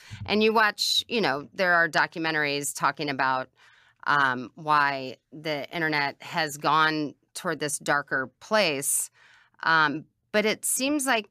and you watch. You know, there are documentaries talking about um, why the internet has gone toward this darker place. Um, but it seems